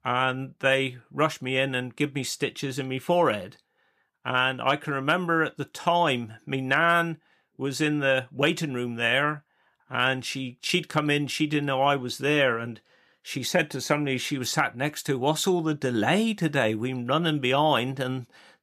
and they rushed me in and give me stitches in me forehead. And I can remember at the time, me nan was in the waiting room there, and she she'd come in, she didn't know I was there, and she said to somebody she was sat next to, "What's all the delay today? We're running behind and..."